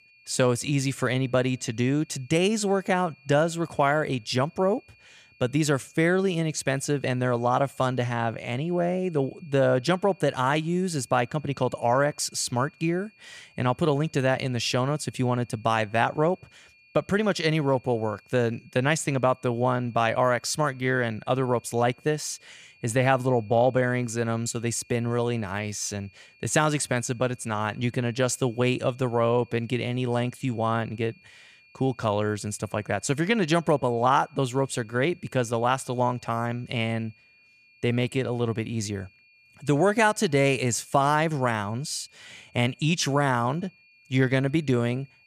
So it's easy for anybody to do. Today's workout does require a jump rope but these are fairly inexpensive and they're a lot of fun to have anyway the, the jump rope that i use is by a company called rx smart gear and i'll put a link to that in the show notes if you wanted to buy that rope but pretty much any rope will work the, the nice thing about the one by rx smart gear and other ropes like this is they have little ball bearings in them so they spin really nice and it sounds expensive but it's not you can adjust the weight of the rope and get any length you want and get cool colors and stuff like that so if you're going to jump rope a lot those ropes are great because they last a long time and they make it a little bit easier the workout today is five rounds and each round you're going to be doing